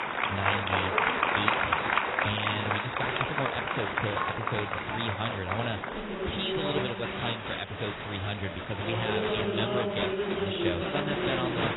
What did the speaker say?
And we just got a couple more episodes till episode 300. I want to... Tease a little bit of what's coming for episode 300 because we have a number of guests on the show. Some have been on the